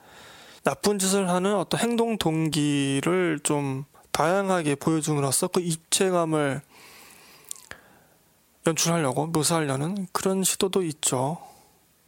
나쁜 짓을 하는 어떤 행동 동기를 좀 다양하게 보여주면로써그 입체감을 연출하려고 묘사하려는 그런 시도도 있죠.